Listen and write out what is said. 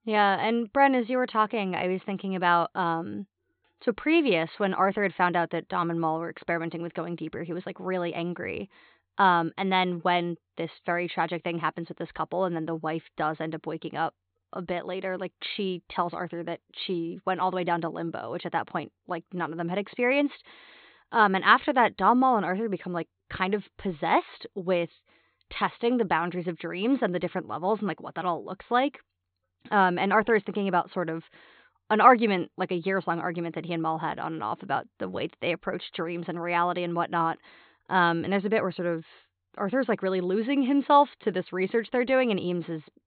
Yeah. And Bren, as you were talking, I was thinking about, um, so, previous, when Arthur had found out that Dom and Maul were experimenting with going deeper, he was like really angry. Um, and then, when this very tragic thing happens with this couple, and then the wife does end up waking up a bit later, like she tells Arthur that she went all the way down to limbo, which at that point, like none of them had experienced. Um, and after that, Dom, Maul, and Arthur become like kind of possessed with testing the boundaries of dreams and the different levels and like what that all looks like. Um, and Arthur is thinking about sort of. An argument, like a years-long argument that he and Maul had on and off about the way that they approach dreams and reality and whatnot. Um, and there's a bit where sort of Arthur's like really losing himself to this research they're doing. And Eames is